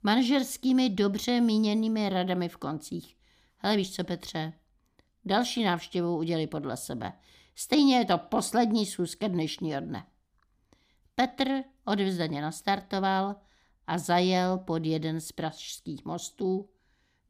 manžerskými dobře míněnými radami v koncích. Hele, víš co, Petře, Další návštěvu udělí podle sebe. Stejně je to poslední schůzka dnešního dne. Petr odvzdaně nastartoval a zajel pod jeden z pražských mostů,